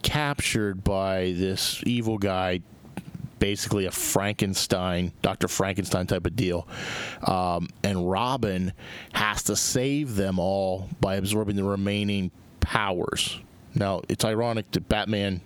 captured by this evil guy, basically a Frankenstein, Dr. Frankenstein type of deal, um, and Robin has to save them all by absorbing the remaining powers. Now, it's ironic that Batman